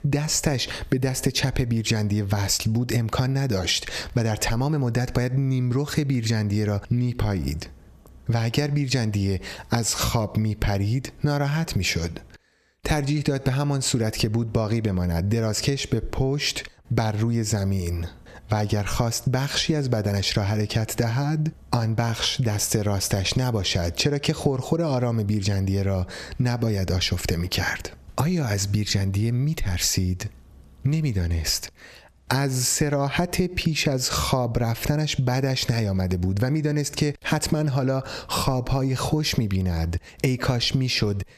دستش به دست چپ بیرجندی وصل بود امکان نداشت و در تمام مدت باید نیمروخ بیرجندی را نیپایید. و اگر بیرجندی از خواب میپرید ناراحت میشد ترجیح داد به همان صورت که بود باقی بماند درازکش به پشت بر روی زمین و اگر خواست بخشی از بدنش را حرکت دهد آن بخش دست راستش نباشد چرا که خورخور آرام بیرجندی را نباید آشفته میکرد آیا از بیرجندی میترسید نمیدانست از سراحت پیش از خواب رفتنش بدش نیامده بود و میدانست که حتما حالا خوابهای خوش می بیند ای کاش می